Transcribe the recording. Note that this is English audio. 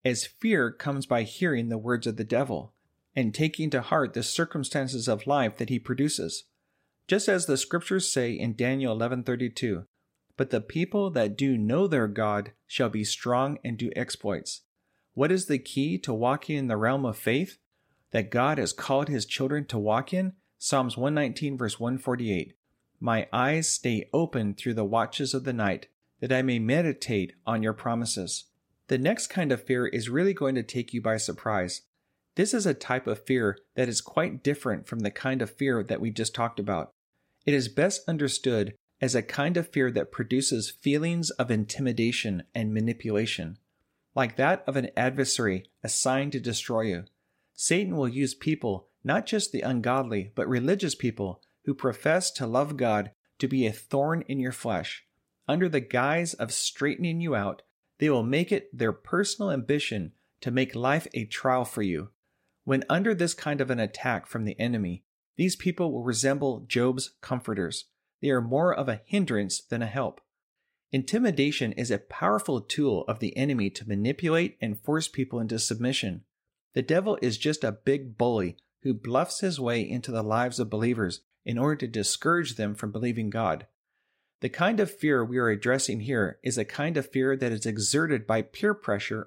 as fear comes by hearing the words of the devil and taking to heart the circumstances of life that he produces. Just as the scriptures say in Daniel 11:32, but the people that do know their God shall be strong and do exploits. What is the key to walking in the realm of faith that God has called his children to walk in? Psalms 119 verse 148. My eyes stay open through the watches of the night that I may meditate on your promises. The next kind of fear is really going to take you by surprise. This is a type of fear that is quite different from the kind of fear that we just talked about. It is best understood as a kind of fear that produces feelings of intimidation and manipulation, like that of an adversary assigned to destroy you. Satan will use people, not just the ungodly, but religious people who profess to love God to be a thorn in your flesh. Under the guise of straightening you out, they will make it their personal ambition to make life a trial for you. When under this kind of an attack from the enemy, these people will resemble Job's comforters. They are more of a hindrance than a help. Intimidation is a powerful tool of the enemy to manipulate and force people into submission. The devil is just a big bully who bluffs his way into the lives of believers in order to discourage them from believing God. The kind of fear we are addressing here is a kind of fear that is exerted by peer pressure